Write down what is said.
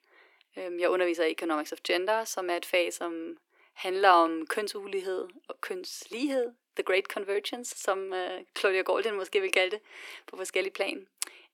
Øhm, jeg underviser i Economics of Gender, som er et fag, som handler om kønsulighed og kønslighed, The Great Convergence, som øh, Claudia Goldin måske vil kalde det på forskellige plan.